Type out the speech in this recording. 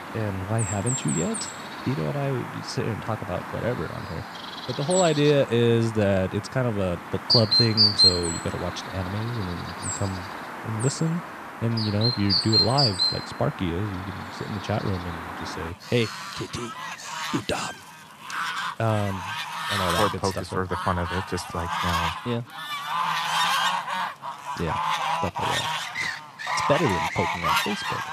and why haven't you yet? Dito and I would sit here and talk about whatever on here. But the whole idea is that it's kind of a book club thing. So you got to watch the animes, and then you can come and listen. And you know, if you do it live, like Sparky is, you can sit in the chat room and just say, "Hey, KT, you dumb." Um, and all that, or sort for the fun of it, just like you know, yeah, yeah, stuff like that. It's better than poking on Facebook.